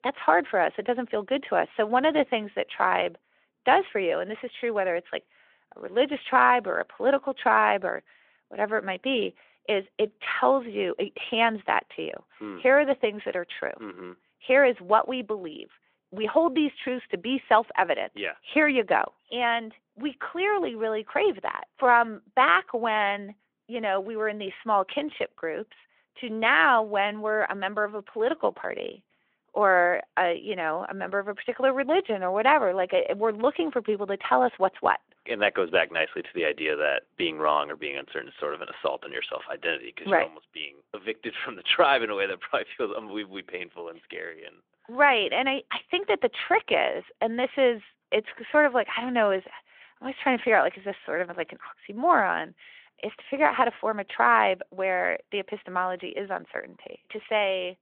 that's hard for us it doesn't feel good to us so one of the things that tribe does for you and this is true whether it's like a religious tribe or a political tribe or whatever it might be is it tells you it hands that to you hmm. here are the things that are true mm-hmm. here is what we believe we hold these truths to be self-evident. Yeah. Here you go. And we clearly really crave that. From back when you know we were in these small kinship groups to now when we're a member of a political party or a you know a member of a particular religion or whatever, like we're looking for people to tell us what's what. And that goes back nicely to the idea that being wrong or being uncertain is sort of an assault on your self-identity because right. you're almost being evicted from the tribe in a way that probably feels unbelievably painful and scary and right and I, I think that the trick is and this is it's sort of like i don't know is i'm always trying to figure out like is this sort of like an oxymoron is to figure out how to form a tribe where the epistemology is uncertainty to say